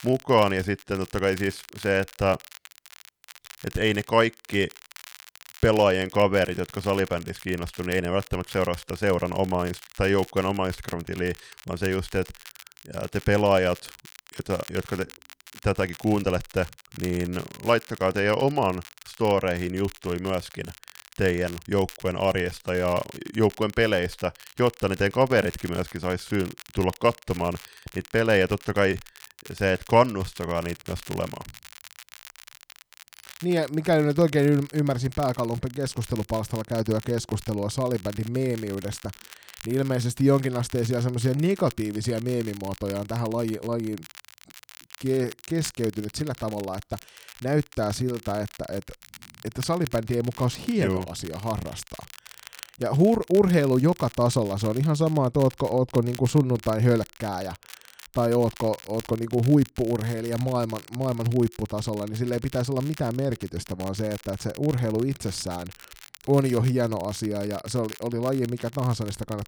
mukaan. Ja sitten totta kai siis se, että että ei ne kaikki pelaajien kaverit, jotka salibändissä kiinnostu, niin ei ne välttämättä seuraa sitä seuran oma, tai omaa instagram vaan se just, että te, te pelaajat, jotka te tätäkin kuuntelette, niin laittakaa teidän oman storeihin juttui myöskin teidän joukkueen arjesta ja joukkueen peleistä, jotta ne teidän kaveritkin myöskin saisi tulla katsomaan niitä pelejä, totta kai se, että kannustakaa niitä myös tulemaan. Niin, mikä mikäli nyt oikein ymmärsin pääkallon keskustelupalstalla käytyä keskustelua salibändin meemiydestä, niin ilmeisesti jonkinasteisia semmoisia negatiivisia meemimuotoja on tähän lajiin keskeytynyt sillä tavalla, että näyttää siltä, että, että, että salibändi ei mukaan olisi hieno Joo. asia harrastaa. Ja hur, urheilu joka tasolla, se on ihan sama, että ootko, niinku sunnuntain hölkkää tai ootko, ootko niinku huippu maailman, maailman huipputasolla, niin sillä ei pitäisi olla mitään merkitystä, vaan se, että et se urheilu itsessään on jo hieno asia, ja se oli, oli laji, mikä tahansa niistä